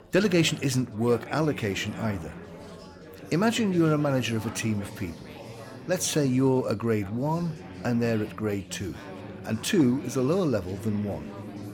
Delegation isn't work allocation either. Imagine you're a manager of a team of people. Let's say you're a grade 1 and they're at grade 2, and 2 is a lower level than 1.